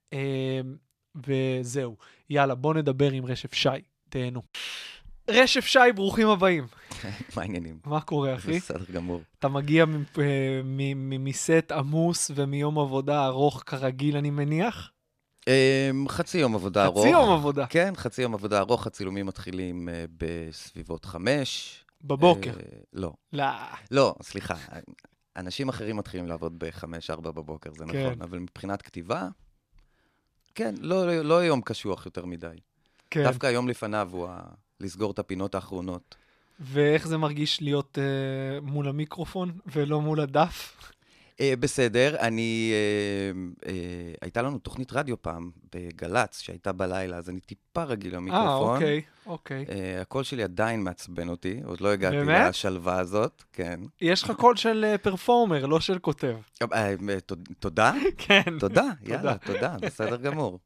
וזהו. יאללה, בואו נדבר עם רשף שי, תהנו. רשף שי, ברוכים הבאים. מה העניינים? מה קורה, אחי? בסדר גמור. אתה מגיע מסט עמוס ומיום עבודה ארוך, כרגיל, אני מניח? חצי יום עבודה ארוך. חצי ערוך. יום עבודה. כן, חצי יום עבודה ארוך, הצילומים מתחילים uh, בסביבות חמש. בבוקר. Uh, לא. לא, סליחה. אנשים אחרים מתחילים לעבוד בחמש-ארבע בבוקר, זה כן. נכון. אבל מבחינת כתיבה, כן, לא, לא, לא יום קשוח יותר מדי. כן. דווקא היום לפניו הוא ה- לסגור את הפינות האחרונות. ואיך זה מרגיש להיות uh, מול המיקרופון ולא מול הדף? בסדר, אני... הייתה לנו תוכנית רדיו פעם בגל"צ שהייתה בלילה, אז אני טיפה רגיל למיקרופון. אה, אוקיי, אוקיי. הקול שלי עדיין מעצבן אותי, עוד לא הגעתי לשלווה הזאת, כן. יש לך קול של פרפורמר, לא של כותב. תודה? כן. תודה, יאללה, תודה, בסדר גמור.